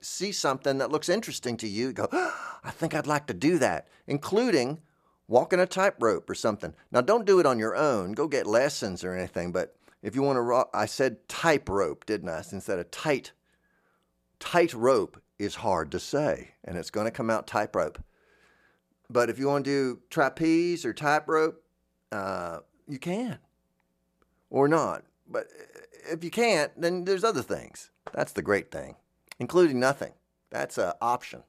see something that looks interesting to you, go. Oh, I think I'd like to do that, including walking a tightrope or something. Now don't do it on your own. Go get lessons or anything. But if you want to, rock, I said tightrope, didn't I? Instead, a tight, tightrope is hard to say, and it's going to come out tightrope. But if you want to do trapeze or tightrope, uh, you can, or not. But if you can't, then there's other things. That's the great thing, including nothing. That's an option.